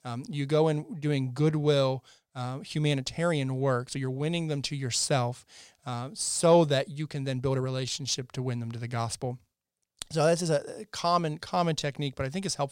you go in doing goodwill, uh, humanitarian work, so you're winning them to yourself uh, so that you can then build a relationship to win them to the gospel. So this is a common common technique but I think it's